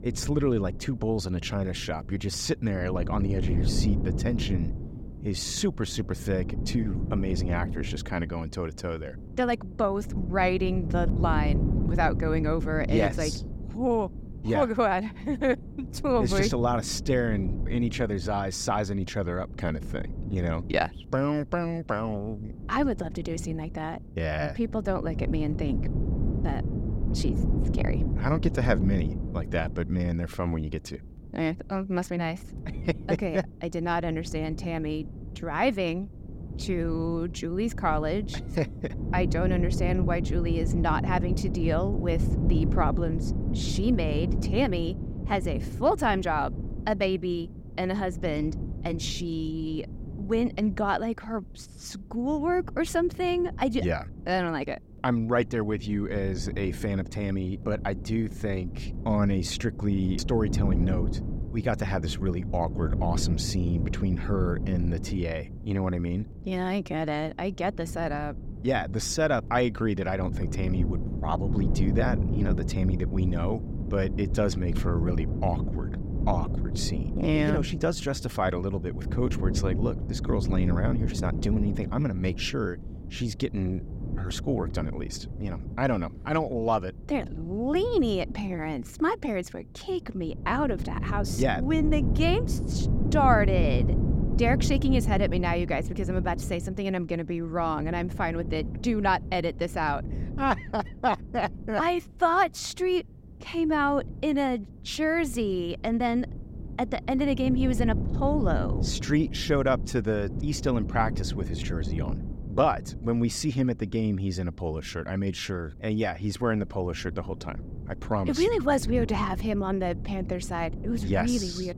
It's literally like two bulls in a china shop. You're just sitting there, like, on the edge of your seat. The tension is super, super thick. Two amazing actors just kind of going toe to toe there. They're, like, both writing the line without going over. And yes. it's like, oh, yeah. Oh, God. oh it's boy. just a lot of staring in each other's eyes sizing each other up kind of thing you know yeah i would love to do a scene like that yeah people don't look at me and think that she's scary i don't get to have many like that but man they're fun when you get to yeah. oh, must be nice okay i did not understand tammy driving to julie's college i don't understand why julie is not having to deal with the problems she made tammy has a full-time job a baby and a husband and she went and got like her schoolwork or something i just, yeah i don't like it i'm right there with you as a fan of tammy but i do think on a strictly storytelling note we got to have this really awkward, awesome scene between her and the TA. You know what I mean? Yeah, I get it. I get the setup. Yeah, the setup, I agree that I don't think Tammy would probably do that. You know, the Tammy that we know, but it does make for a really awkward, awkward scene. And yeah. you know, she does justify it a little bit with coach where it's like, look, this girl's laying around here, she's not doing anything. I'm gonna make sure she's getting her schoolwork done at least you know i don't know i don't love it they're lenient parents my parents were kick me out of that house yeah. when the game started Derek's shaking his head at me now you guys because i'm about to say something and i'm going to be wrong and i'm fine with it do not edit this out i thought street came out in a jersey and then at the end of the game he was in a polo street showed up to the he's still in practice with his jersey on but when we see him at the game he's in a polo shirt i made sure and yeah he's wearing the polo shirt the whole time i promise it really you. was weird to have him on the Panther side it was yes. really weird